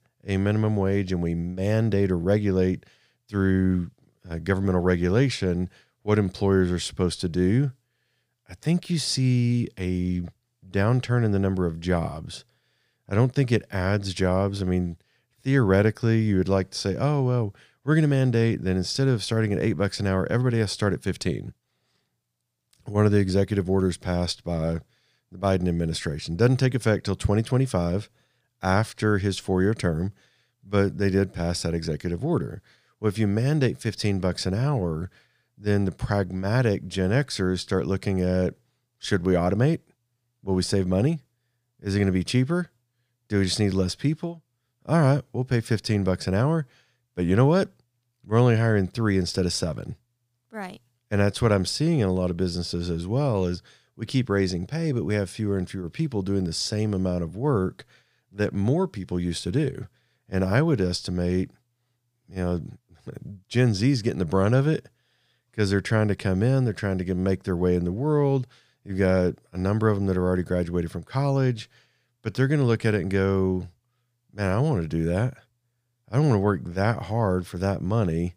a minimum wage and we mandate or regulate through uh, governmental regulation what employers are supposed to do, I think you see a downturn in the number of jobs. I don't think it adds jobs. I mean, theoretically, you would like to say, oh, well, we're going to mandate that instead of starting at eight bucks an hour, everybody has to start at 15. One of the executive orders passed by the Biden administration doesn't take effect till 2025 after his four year term, but they did pass that executive order. Well, if you mandate 15 bucks an hour, then the pragmatic Gen Xers start looking at should we automate? Will we save money? Is it going to be cheaper? Do we just need less people? All right, we'll pay 15 bucks an hour, but you know what? We're only hiring 3 instead of 7. Right. And that's what I'm seeing in a lot of businesses as well is we keep raising pay, but we have fewer and fewer people doing the same amount of work that more people used to do. And I would estimate you know Gen Z's getting the brunt of it because they're trying to come in they're trying to get make their way in the world you've got a number of them that are already graduated from college but they're going to look at it and go man i want to do that i don't want to work that hard for that money